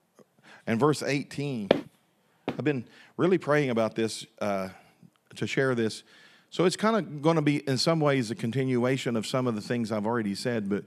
and verse eighteen. I've been really praying about this uh, to share this, so it's kind of going to be in some ways a continuation of some of the things I've already said, but.